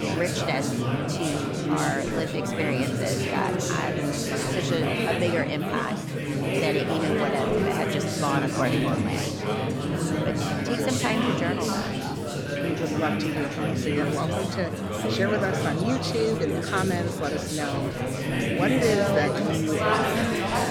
richness to our lived experiences, that has such a, a bigger impact than it even would have if it had just gone according to plan. But take some time to journal that. We would love to hear from you. So you're welcome to share with us on YouTube in the comments. Let us know what it is that you are